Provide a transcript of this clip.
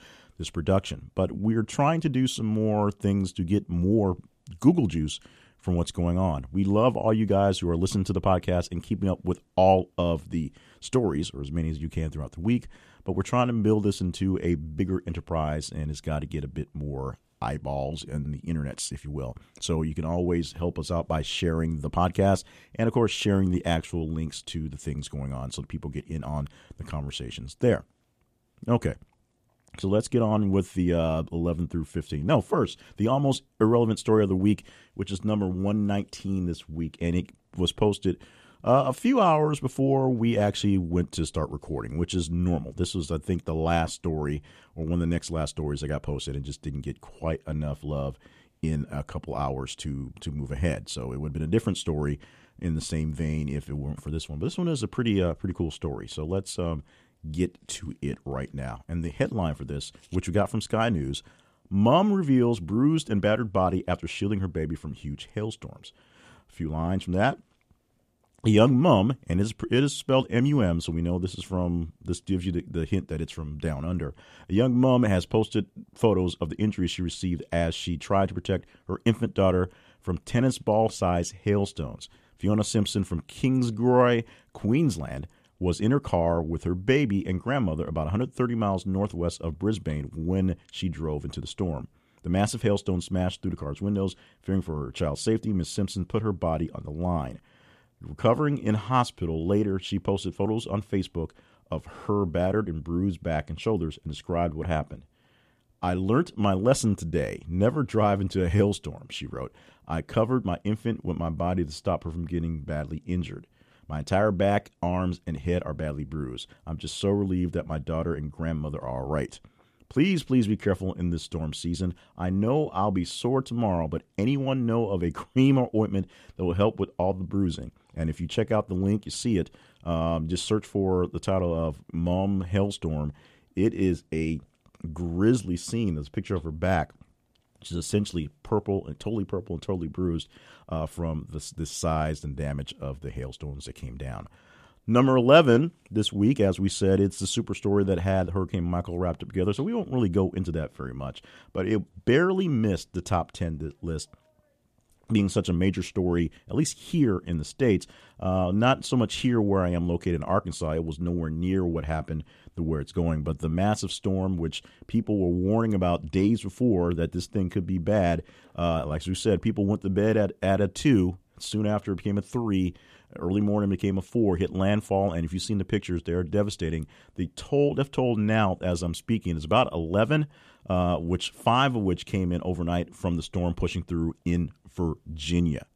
this production. But we're trying to do some more things to get more Google juice. From what's going on we love all you guys who are listening to the podcast and keeping up with all of the stories or as many as you can throughout the week but we're trying to build this into a bigger enterprise and it's got to get a bit more eyeballs in the internets if you will so you can always help us out by sharing the podcast and of course sharing the actual links to the things going on so that people get in on the conversations there okay so let's get on with the uh, 11 through 15. No, first, the almost irrelevant story of the week, which is number 119 this week. And it was posted uh, a few hours before we actually went to start recording, which is normal. This was, I think, the last story or one of the next last stories that got posted and just didn't get quite enough love in a couple hours to, to move ahead. So it would have been a different story in the same vein if it weren't for this one. But this one is a pretty, uh, pretty cool story. So let's. Um, Get to it right now. And the headline for this, which we got from Sky News Mom reveals bruised and battered body after shielding her baby from huge hailstorms. A few lines from that. A young mum, and it is, it is spelled M U M, so we know this is from, this gives you the, the hint that it's from down under. A young mum has posted photos of the injuries she received as she tried to protect her infant daughter from tennis ball sized hailstones. Fiona Simpson from Kingsgroy, Queensland was in her car with her baby and grandmother about one hundred thirty miles northwest of Brisbane when she drove into the storm. The massive hailstone smashed through the car's windows, fearing for her child's safety, Miss Simpson put her body on the line. Recovering in hospital later she posted photos on Facebook of her battered and bruised back and shoulders and described what happened. I learnt my lesson today. Never drive into a hailstorm, she wrote. I covered my infant with my body to stop her from getting badly injured. My entire back, arms, and head are badly bruised. I'm just so relieved that my daughter and grandmother are all right. Please, please be careful in this storm season. I know I'll be sore tomorrow, but anyone know of a cream or ointment that will help with all the bruising? And if you check out the link, you see it. Um, just search for the title of Mom Hellstorm. It is a grisly scene. There's a picture of her back. Which is essentially purple and totally purple and totally bruised uh, from the this, this size and damage of the hailstones that came down. Number 11 this week, as we said, it's the super story that had Hurricane Michael wrapped up together. So we won't really go into that very much, but it barely missed the top 10 list. Being such a major story, at least here in the States, uh, not so much here where I am located in Arkansas. It was nowhere near what happened to where it's going, but the massive storm, which people were warning about days before that this thing could be bad. Uh, like we said, people went to bed at, at a two, soon after it became a three, early morning became a four, hit landfall. And if you've seen the pictures, they're devastating. The toll, they've told now, as I'm speaking, it's about 11. Uh, which five of which came in overnight from the storm pushing through in virginia